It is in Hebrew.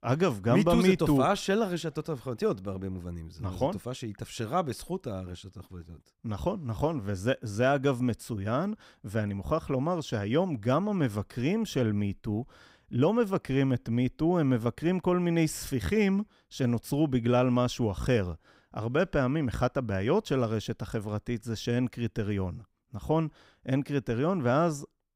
אגב, גם במיטו... מיטו MeToo זו תופעה של הרשתות החברתיות, בהרבה מובנים. נכון. זו תופעה שהתאפשרה בזכות הרשתות החברתיות. נכון, נכון, וזה אגב מצוין, ואני מוכרח לומר שהיום גם המבקרים של מיטו לא מבקרים את מיטו, הם מבקרים כל מיני ספיחים שנוצרו בגלל משהו אחר. הרבה פעמים אחת הבעיות של הרשת החברתית זה שאין קריטריון. נכון? אין קריטריון, ואז